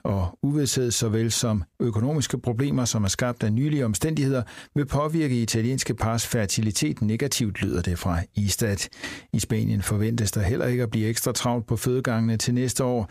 og uvæshed, såvel som Økonomiske problemer, som er skabt af nylige omstændigheder, vil påvirke italienske pars fertilitet negativt, lyder det fra Istat. I Spanien forventes der heller ikke at blive ekstra travlt på fødegangene til næste år.